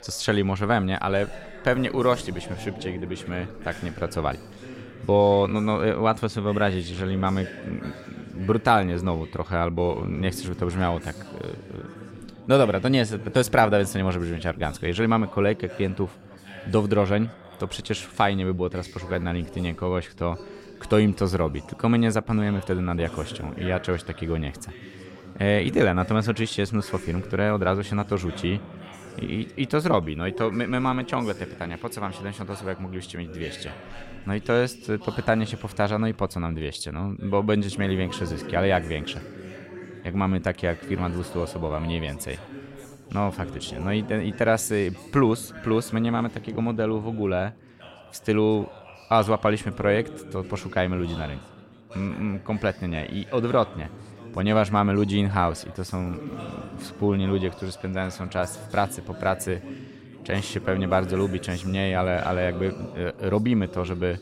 co strzeli może we mnie, ale pewnie uroślibyśmy szybciej, gdybyśmy tak nie pracowali. Bo no, no, łatwo sobie wyobrazić, jeżeli mamy brutalnie znowu trochę, albo nie chcę, żeby to brzmiało tak, no dobra, to, nie jest, to jest prawda, więc to nie może brzmieć argancko. Jeżeli mamy kolejkę klientów do wdrożeń, to przecież fajnie by było teraz poszukać na LinkedInie kogoś, kto, kto im to zrobi. Tylko my nie zapanujemy wtedy nad jakością i ja czegoś takiego nie chcę. E, I tyle. Natomiast oczywiście jest mnóstwo firm, które od razu się na to rzuci i, i to zrobi. No i to my, my mamy ciągle te pytania. Po co wam 70 osób, jak mogliście mieć 200? No i to jest, to pytanie się powtarza. No i po co nam 200? No bo będziecie mieli większe zyski, ale jak większe? Jak mamy takie jak firma 200-osobowa, mniej więcej. No faktycznie. No i, te, i teraz plus, plus, my nie mamy takiego modelu w ogóle w stylu, a złapaliśmy projekt, to poszukajmy ludzi na rynku. Kompletnie nie. I odwrotnie, ponieważ mamy ludzi in-house i to są wspólni ludzie, którzy spędzają swój czas w pracy, po pracy. Część się pewnie bardzo lubi, część mniej, ale, ale jakby robimy to, żeby.